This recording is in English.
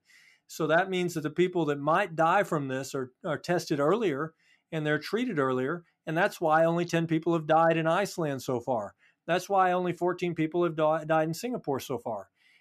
so that means that the people that might die from this are, are tested earlier and they're treated earlier and that's why only 10 people have died in iceland so far that's why only 14 people have di- died in singapore so far